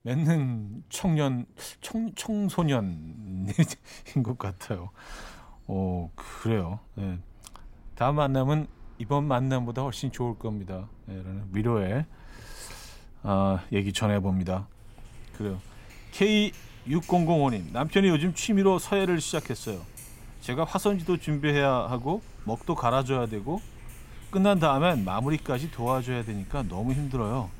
맨는 청년 청 청소년인 것 같아요. 어, 그래요. 네. 다음 만남은 이번 만남보다 훨씬 좋을 겁니다. 네, 라는 미로에 아, 얘기 전해 봅니다. 그래요. K6005님, 남편이 요즘 취미로 서예를 시작했어요. 제가 화선지도 준비해야 하고 먹도 갈아 줘야 되고 끝난 다음엔 마무리까지 도와줘야 되니까 너무 힘들어요.